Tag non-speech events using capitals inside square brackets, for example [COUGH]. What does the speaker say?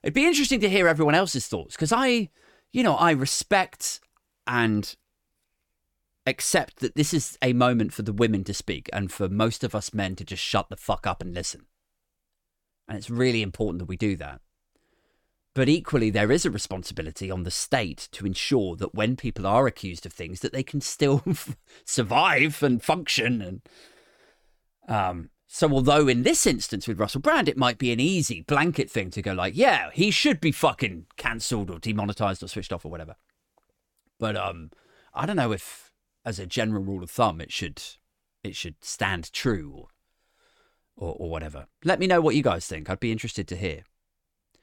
it'd be interesting to hear everyone else's thoughts because I you know, I respect and Except that this is a moment for the women to speak, and for most of us men to just shut the fuck up and listen. And it's really important that we do that. But equally, there is a responsibility on the state to ensure that when people are accused of things, that they can still [LAUGHS] survive and function. And um, so, although in this instance with Russell Brand, it might be an easy blanket thing to go like, "Yeah, he should be fucking cancelled or demonetised or switched off or whatever," but um, I don't know if. As a general rule of thumb, it should it should stand true, or, or, or whatever. Let me know what you guys think. I'd be interested to hear.